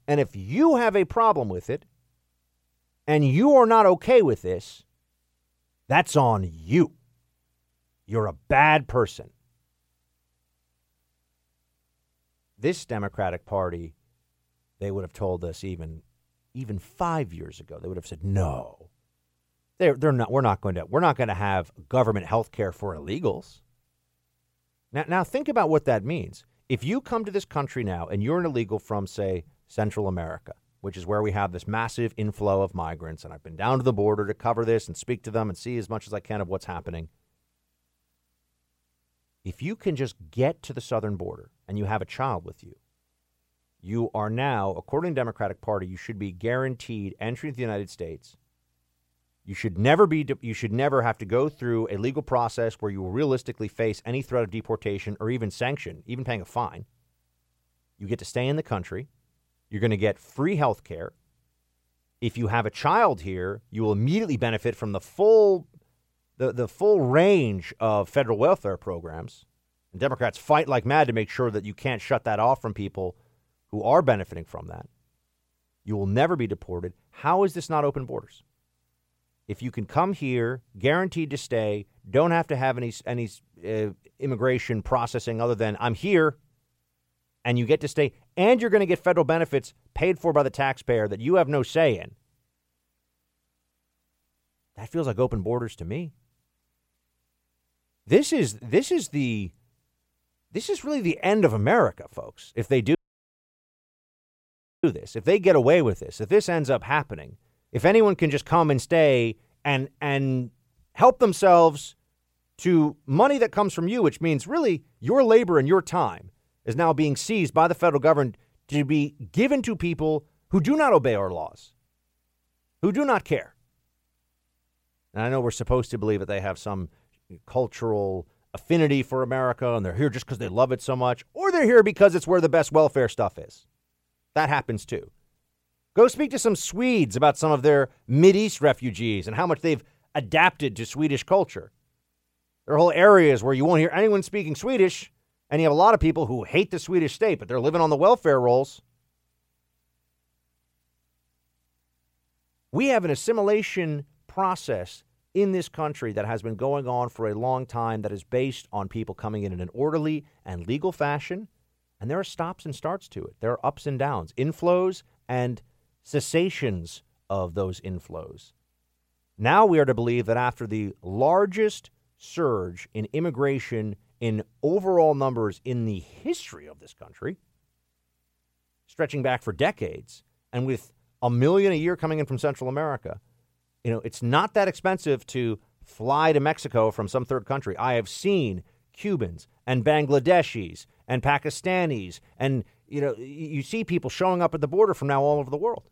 And if you have a problem with it and you are not okay with this, that's on you. You're a bad person. This Democratic Party. They would have told us even, even five years ago, they would have said, No, they're, they're not, we're, not going to, we're not going to have government health care for illegals. Now, now, think about what that means. If you come to this country now and you're an illegal from, say, Central America, which is where we have this massive inflow of migrants, and I've been down to the border to cover this and speak to them and see as much as I can of what's happening. If you can just get to the southern border and you have a child with you, you are now, according to the Democratic Party, you should be guaranteed entry into the United States. You should, never be de- you should never have to go through a legal process where you will realistically face any threat of deportation or even sanction, even paying a fine. You get to stay in the country. You're going to get free health care. If you have a child here, you will immediately benefit from the full, the, the full range of federal welfare programs. And Democrats fight like mad to make sure that you can't shut that off from people who are benefiting from that you will never be deported how is this not open borders if you can come here guaranteed to stay don't have to have any any uh, immigration processing other than i'm here and you get to stay and you're going to get federal benefits paid for by the taxpayer that you have no say in that feels like open borders to me this is this is the this is really the end of America, folks. If they do this, if they get away with this, if this ends up happening. If anyone can just come and stay and and help themselves to money that comes from you, which means really your labor and your time is now being seized by the federal government to be given to people who do not obey our laws, who do not care. And I know we're supposed to believe that they have some cultural Affinity for America, and they're here just because they love it so much, or they're here because it's where the best welfare stuff is. That happens too. Go speak to some Swedes about some of their Mideast refugees and how much they've adapted to Swedish culture. There are whole areas where you won't hear anyone speaking Swedish, and you have a lot of people who hate the Swedish state, but they're living on the welfare rolls. We have an assimilation process. In this country, that has been going on for a long time, that is based on people coming in in an orderly and legal fashion. And there are stops and starts to it, there are ups and downs, inflows, and cessations of those inflows. Now we are to believe that after the largest surge in immigration in overall numbers in the history of this country, stretching back for decades, and with a million a year coming in from Central America. You know, it's not that expensive to fly to Mexico from some third country. I have seen Cubans and Bangladeshis and Pakistanis, and you know, you see people showing up at the border from now all over the world.